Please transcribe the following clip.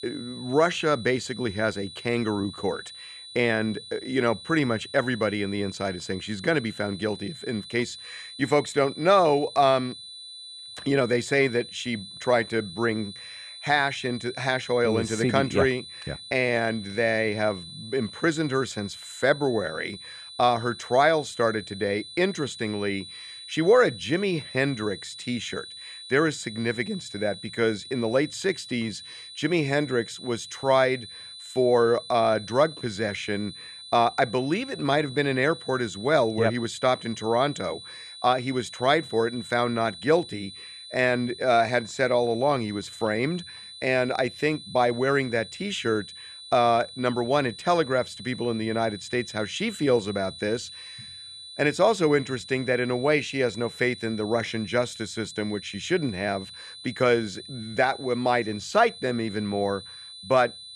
Russia basically has a kangaroo court, and you know pretty much everybody in the inside is saying she's going to be found guilty. If, in case you folks don't know, um, you know they say that she tried to bring. Hash into hash oil into the country, and they have imprisoned her since February. Uh, Her trial started today. Interestingly, she wore a Jimi Hendrix t shirt. There is significance to that because in the late 60s, Jimi Hendrix was tried for uh, drug possession. Uh, I believe it might have been an airport as well where he was stopped in Toronto. Uh, He was tried for it and found not guilty. And uh, had said all along he was framed. And I think by wearing that t shirt, uh, number one, it telegraphs to people in the United States how she feels about this. And it's also interesting that in a way she has no faith in the Russian justice system, which she shouldn't have, because that w- might incite them even more. But